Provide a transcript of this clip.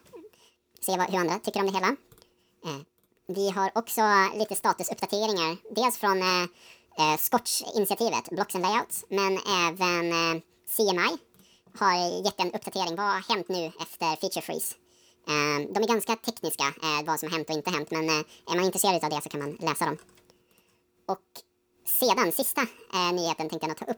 Se vad, hur andra tycker om det hela. Eh, vi har också lite statusuppdateringar. Dels från eh, Scotch-initiativet, Blocks and Layouts, men även CMI har gett en uppdatering. Vad har hänt nu efter feature freeze? De är ganska tekniska, vad som har hänt och inte hänt, men är man intresserad utav det så kan man läsa dem. Och sedan, sista nyheten tänkte jag nog ta